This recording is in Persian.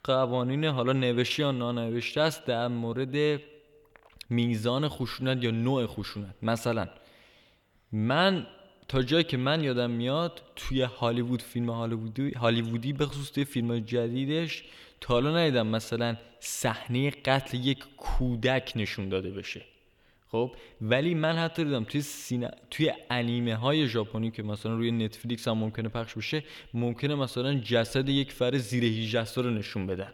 قوانین حالا نوشته یا نانوشته است در مورد میزان خشونت یا نوع خشونت مثلا من تا جایی که من یادم میاد توی هالیوود فیلم هالیوودی هالیوودی به خصوص توی فیلم جدیدش تا حالا ندیدم مثلا صحنه قتل یک کودک نشون داده بشه خب ولی من حتی دیدم توی سینا... توی انیمه های ژاپنی که مثلا روی نتفلیکس هم ممکنه پخش بشه ممکنه مثلا جسد یک فرد زیر جسد رو نشون